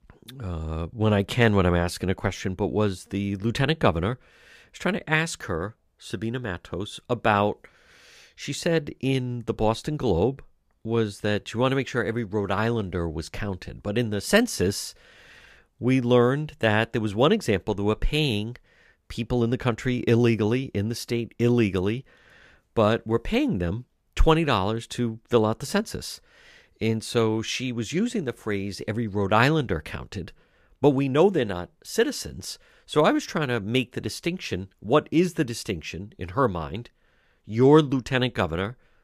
Uh, when I can when I'm asking a question, but was the Lieutenant Governor I was trying to ask her, Sabina Matos, about, she said in the Boston Globe was that you want to make sure every Rhode Islander was counted. But in the census, we learned that there was one example that were paying people in the country illegally, in the state illegally, but we're paying them20 dollars to fill out the census. And so she was using the phrase every Rhode Islander counted, but we know they're not citizens. So I was trying to make the distinction. What is the distinction in her mind? Your lieutenant governor,